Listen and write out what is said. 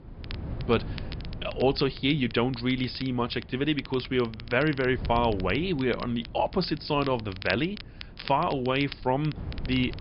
But also here, you don't really see much activity because we are very, very far away. We are on the opposite side of the valley, far away from the